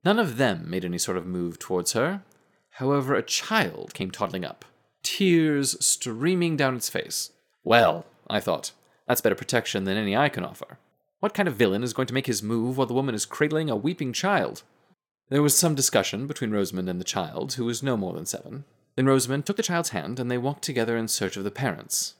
none of them made any sort of move towards her. However, a child came toddling up, tears streaming down its face. Well, I thought, that's better protection than any I can offer. What kind of villain is going to make his move while the woman is cradling a weeping child? There was some discussion between Rosamond and the child, who was no more than seven. Then Rosamond took the child's hand, and they walked together in search of the parents.